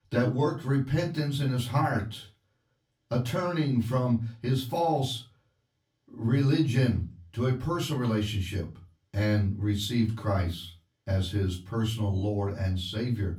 that worked repentance in his heart, a turning from his false religion to a personal relationship. And received Christ as his personal Lord and Savior,